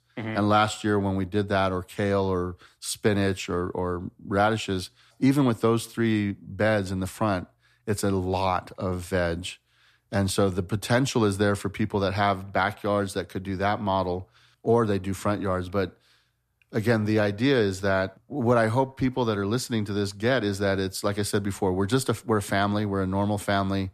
and last year, when we did that or kale or spinach or or radishes even with those three beds in the front it's a lot of veg and so the potential is there for people that have backyards that could do that model or they do front yards but again the idea is that what i hope people that are listening to this get is that it's like i said before we're just a we're a family we're a normal family